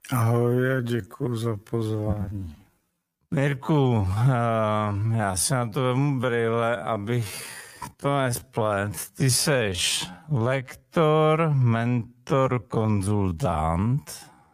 Ahoj já děkuji za pozvání. Mirku, já si na to vemu brýle, abych to nesplent. Ty seš lektor, mentor, konzultant,